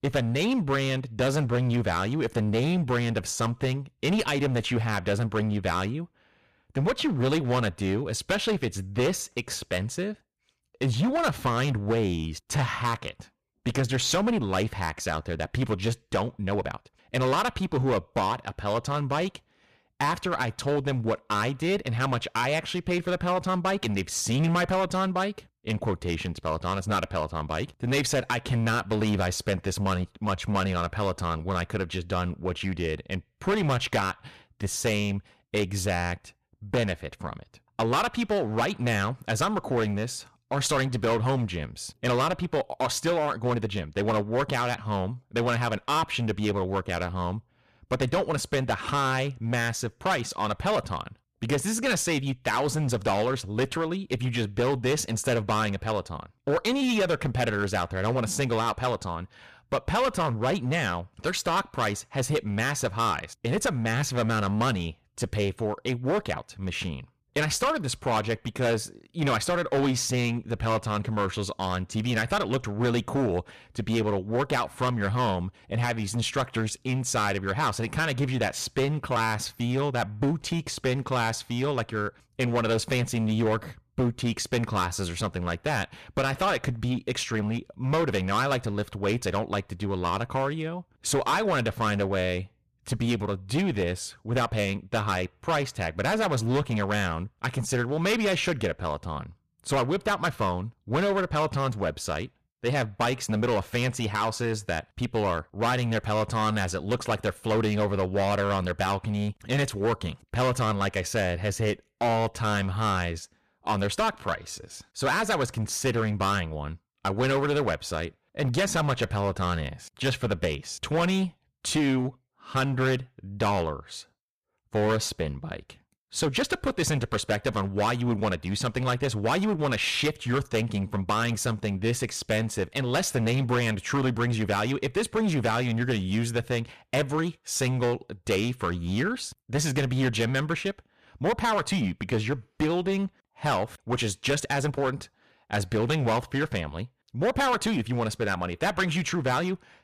if a name brand doesn't bring you value, if the name brand of something, any item that you have doesn't bring you value, then what you really wanna do, especially if it's this expensive, is you wanna find ways to hack it. Because there's so many life hacks out there that people just don't know about. And a lot of people who have bought a Peloton bike, after I told them what I did and how much I actually paid for the Peloton bike, and they've seen my Peloton bike, in quotations, Peloton, it's not a Peloton bike. Then they've said, I cannot believe I spent this money, much money on a Peloton when I could have just done what you did, and pretty much got the same exact benefit from it. A lot of people right now, as I'm recording this, are starting to build home gyms. And a lot of people are still aren't going to the gym. They want to work out at home. They want to have an option to be able to work out at home but they don't want to spend a high massive price on a Peloton because this is going to save you thousands of dollars literally if you just build this instead of buying a Peloton or any of the other competitors out there. I don't want to single out Peloton, but Peloton right now, their stock price has hit massive highs and it's a massive amount of money to pay for a workout machine. And I started this project because, you know, I started always seeing the Peloton commercials on TV. And I thought it looked really cool to be able to work out from your home and have these instructors inside of your house. And it kind of gives you that spin class feel, that boutique spin class feel, like you're in one of those fancy New York boutique spin classes or something like that. But I thought it could be extremely motivating. Now, I like to lift weights, I don't like to do a lot of cardio. So I wanted to find a way. To be able to do this without paying the high price tag. But as I was looking around, I considered, well, maybe I should get a Peloton. So I whipped out my phone, went over to Peloton's website. They have bikes in the middle of fancy houses that people are riding their Peloton as it looks like they're floating over the water on their balcony, and it's working. Peloton, like I said, has hit all time highs on their stock prices. So as I was considering buying one, I went over to their website, and guess how much a Peloton is? Just for the base 22. $100 for a spin bike. So, just to put this into perspective on why you would want to do something like this, why you would want to shift your thinking from buying something this expensive, unless the name brand truly brings you value. If this brings you value and you're going to use the thing every single day for years, this is going to be your gym membership. More power to you because you're building health, which is just as important as building wealth for your family. More power to you if you want to spend that money. If that brings you true value,